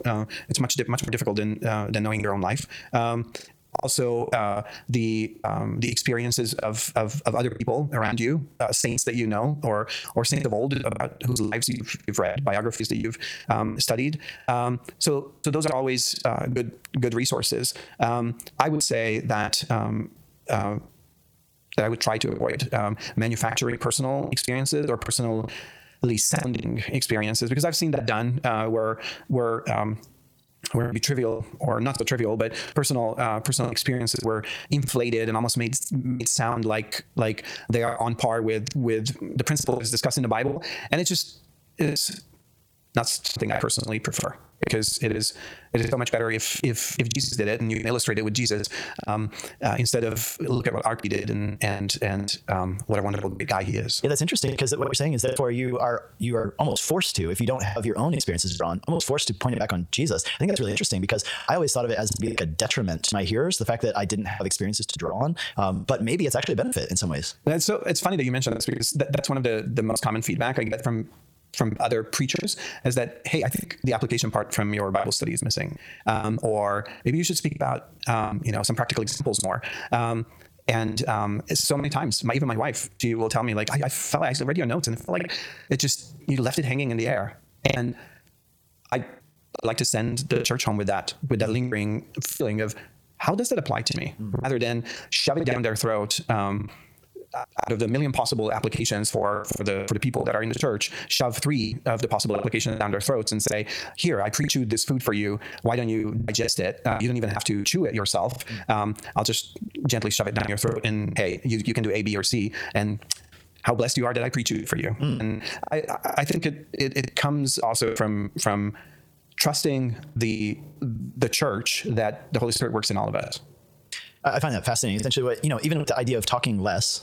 it's much di- much more difficult than uh, than knowing your own life. Um, also. Uh, the um the experiences of of of other people around you uh, saints that you know or or saints of old about whose lives you've you've read biographies that you've um, studied um so so those are always uh good good resources um i would say that um uh, that I would try to avoid um, manufacturing personal experiences or personally sounding experiences because I've seen that done, uh, where where um, were maybe trivial or not so trivial, but personal uh, personal experiences were inflated and almost made made sound like like they are on par with with the principle that is discussed in the bible and it just is not something i personally prefer because it is it is so much better if if if jesus did it and you can illustrate it with jesus um, uh, instead of look at what rp did and and and um, what a wonderful great guy he is yeah that's interesting because what you're saying is therefore you are you are almost forced to, if you don't have your own experiences to draw on, almost forced to point it back on Jesus. I think that's really interesting because I always thought of it as maybe like a detriment to my hearers—the fact that I didn't have experiences to draw on—but um, maybe it's actually a benefit in some ways. And so it's funny that you mentioned this because that—that's one of the the most common feedback I get from from other preachers, is that hey, I think the application part from your bible study is missing um, or maybe you should speak about um, you know some practical examples more um and um, so many times my even my wife she will tell me like i i felt like i read your notes and it felt like it just you left it hanging in the air and i i like to send the church home with that with that lingering feeling of how does that apply to me? Mm-hmm. Rather than shove it down their throat um out of the million possible applications for for the for the people that are in the church, shove three of the possible applications down their throats and say, Here, I pre-chewed this food for you. Why don't you digest it? Uh you don't even have to chew it yourself. Mm-hmm. Um I'll just gently shove it down your throat and hey, you, you can do A, B or C, and how blessed you are that I preached it for you. Mm. And I, I think it, it it comes also from from trusting the the church that the Holy Spirit works in all of us. I find that fascinating. Essentially, what, you know, even with the idea of talking less,